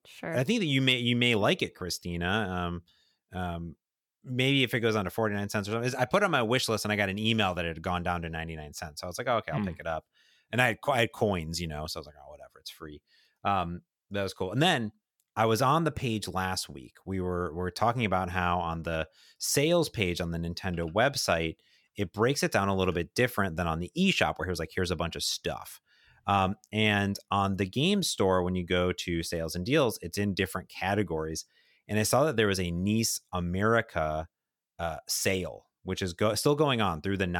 i think that you may you may like it christina um um maybe if it goes on to 49 cents or something, i put it on my wish list and i got an email that it had gone down to 99 cents so i was like oh, okay i'll hmm. pick it up and I had, I had coins you know so i was like oh whatever it's free um that was cool and then i was on the page last week we were we we're talking about how on the sales page on the nintendo website it breaks it down a little bit different than on the eShop, where he was like, here's a bunch of stuff. Um, and on the game store, when you go to sales and deals, it's in different categories. And I saw that there was a Nice America uh, sale, which is go- still going on through the